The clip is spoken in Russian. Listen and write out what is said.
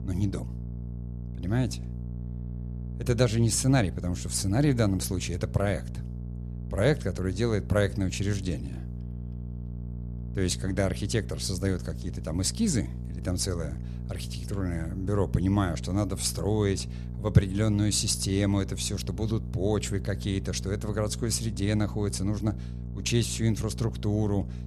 но не дом. Понимаете? Это даже не сценарий, потому что сценарий в данном случае это проект. Проект, который делает проектное учреждение. То есть, когда архитектор создает какие-то там эскизы или там целое архитектурное бюро, понимая, что надо встроить в определенную систему это все, что будут почвы какие-то, что это в городской среде находится, нужно учесть всю инфраструктуру,